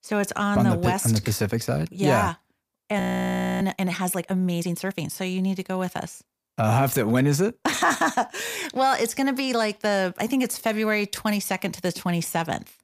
so it's on, on the, the west p- on the pacific side yeah. yeah And and it has like amazing surfing so you need to go with us I have to, when is it? well, it's going to be like the, I think it's February 22nd to the 27th.